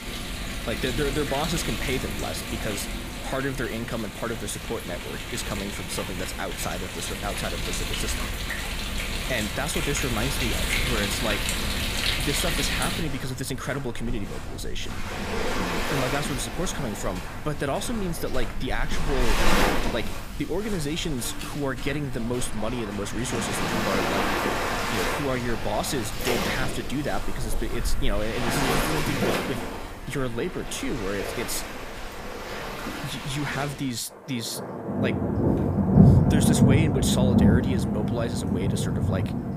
like, their, their bosses can pay them less because part of their income and part of their support network is coming from something that's outside of, the, outside of the sort of system. And that's what this reminds me of, where it's like this stuff is happening because of this incredible community mobilization. Mm-hmm. And like, that's where the support's coming from. But that also means that like the actual like the organizations who are getting the most money and the most resources and who are like you know who are your bosses don't have to do that because it's it's you know and this is the same thing with with your labor too where it's it's you have these these like there's this way in which solidarity is mobilized as a way to sort of like